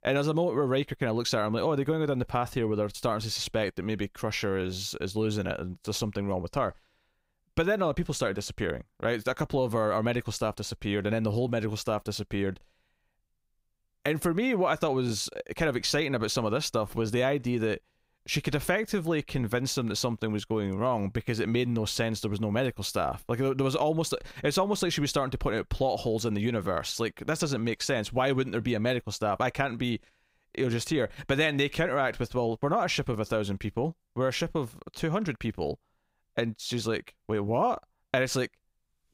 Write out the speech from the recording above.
and there's a moment where riker kind of looks at her and i'm like oh they're going down the path here where they're starting to suspect that maybe crusher is is losing it and there's something wrong with her but then other people started disappearing right a couple of our, our medical staff disappeared and then the whole medical staff disappeared and for me what i thought was kind of exciting about some of this stuff was the idea that she could effectively convince them that something was going wrong because it made no sense there was no medical staff like there was almost a, it's almost like she was starting to put out plot holes in the universe like that doesn't make sense why wouldn't there be a medical staff i can't be you're know, just here but then they counteract with well we're not a ship of a thousand people we're a ship of 200 people and she's like wait what and it's like